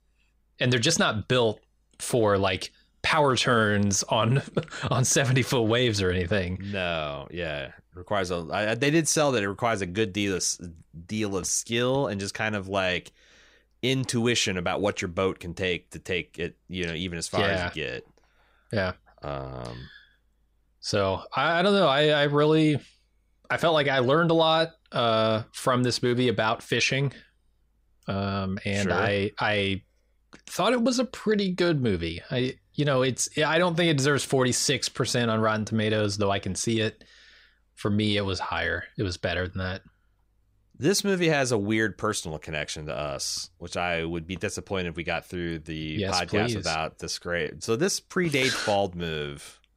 And they're just not built. For like power turns on on seventy foot waves or anything. No, yeah, it requires a. I, they did sell that it requires a good deal of, deal of skill and just kind of like intuition about what your boat can take to take it. You know, even as far yeah. as you get. Yeah. Um. So I, I don't know. I I really I felt like I learned a lot uh from this movie about fishing. Um, and sure. I I thought it was a pretty good movie i you know it's i don't think it deserves 46 percent on rotten tomatoes though i can see it for me it was higher it was better than that this movie has a weird personal connection to us which i would be disappointed if we got through the yes, podcast please. about this great so this predate bald move